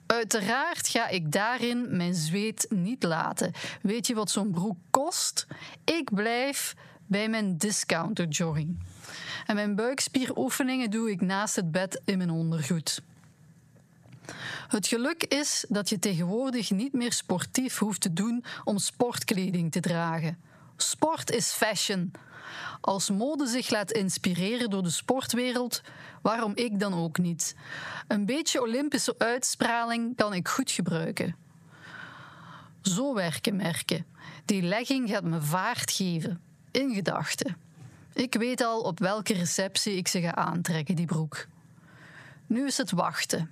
Uiteraard ga ik daarin mijn zweet niet laten. Weet je wat zo'n broek kost? Ik blijf bij mijn discounter jogging. En mijn buikspieroefeningen doe ik naast het bed in mijn ondergoed. Het geluk is dat je tegenwoordig niet meer sportief hoeft te doen om sportkleding te dragen. Sport is fashion. Als mode zich laat inspireren door de sportwereld, waarom ik dan ook niet? Een beetje Olympische uitspraling kan ik goed gebruiken. Zo werken merken. Die legging gaat me vaart geven. In gedachten. Ik weet al op welke receptie ik ze ga aantrekken, die broek. Nu is het wachten.